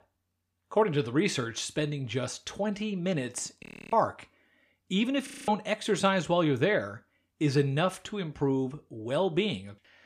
According to the research, spending just 20 minutes park, even if don't exercise while you're there, is enough to improve well being.